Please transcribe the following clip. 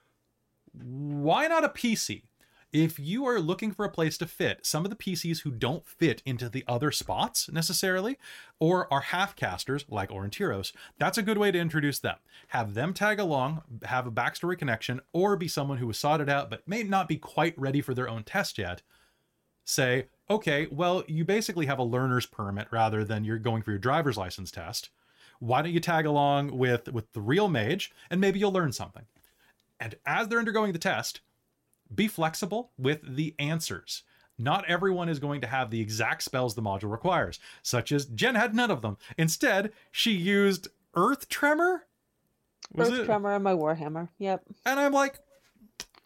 Why not a PC? If you are looking for a place to fit some of the PCs who don't fit into the other spots necessarily, or are half casters like Orintiros, that's a good way to introduce them. Have them tag along, have a backstory connection, or be someone who was sought it out but may not be quite ready for their own test yet. Say, Okay, well you basically have a learner's permit rather than you're going for your driver's license test. Why don't you tag along with with the real mage and maybe you'll learn something? And as they're undergoing the test, be flexible with the answers. Not everyone is going to have the exact spells the module requires, such as Jen had none of them. Instead, she used Earth Tremor. Was Earth it? Tremor and my Warhammer. Yep. And I'm like,